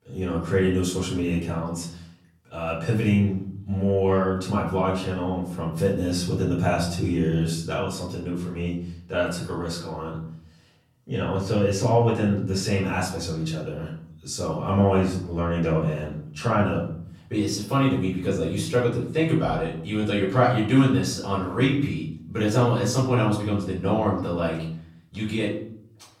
You know, creating new social media accounts, uh, pivoting more to my vlog channel from fitness within the past two years. That was something new for me that I took a risk on. You know, so it's all within the same aspects of each other. So I'm always learning, though, and trying to. But it's funny to me because like you struggle to think about it, even though you're pro- you're doing this on repeat. But at some at some point, it almost becomes the norm. that like you get